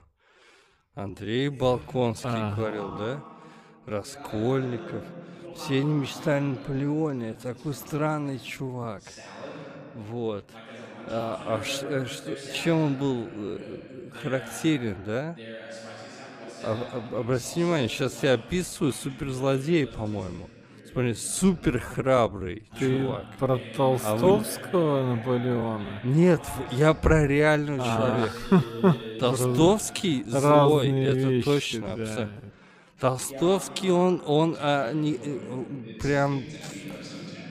Андрей Балконский ага. говорил, да? Раскольников. Все они мечтали о Наполеоне. Я такой странный чувак. вот а, а, а, что, Чем он был характерен, да? А, а, Обратите внимание, сейчас я описываю суперзлодея, по-моему. Смотрите, суперхрабрый ты чувак. про Толстовского а вы... Наполеона? Нет, я про реального человека. Толстовский злой, это точно. Толстовский, он прям